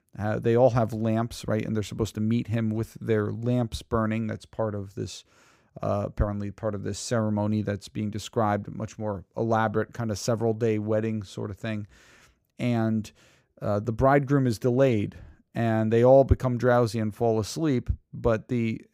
Uh, they all have lamps, right? And they're supposed to meet him with their lamps burning. That's part of this, uh, apparently, part of this ceremony that's being described—much more elaborate, kind of several-day wedding sort of thing. And uh, the bridegroom is delayed, and they all become drowsy and fall asleep. But the